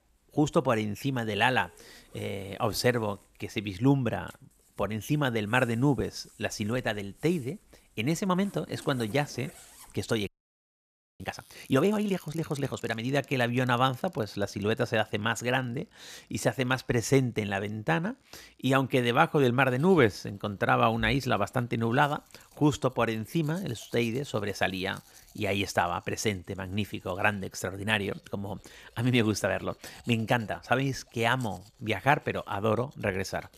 justo por encima del ala eh, observo que se vislumbra por encima del mar de nubes la silueta del Teide. En ese momento es cuando ya sé que estoy en casa. Y lo veo ahí lejos, lejos, lejos, pero a medida que el avión avanza, pues la silueta se hace más grande y se hace más presente en la ventana. Y aunque debajo del mar de nubes se encontraba una isla bastante nublada, justo por encima el Teide sobresalía. Y ahí estaba, presente, magnífico, grande, extraordinario, como a mí me gusta verlo. Me encanta. Sabéis que amo viajar, pero adoro regresar.